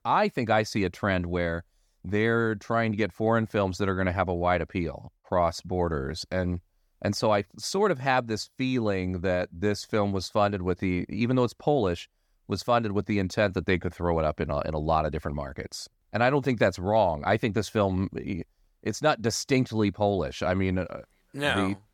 I think I see a trend where they're trying to get foreign films that are going to have a wide appeal cross borders. And and so I sort of have this feeling that this film was funded with the even though it's Polish was funded with the intent that they could throw it up in a, in a lot of different markets. And I don't think that's wrong. I think this film it's not distinctly Polish. I mean, no. the-